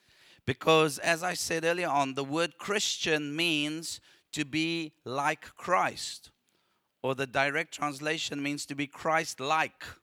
Because, as I said earlier on, the word Christian means to be like Christ. Or the direct translation means to be Christ like.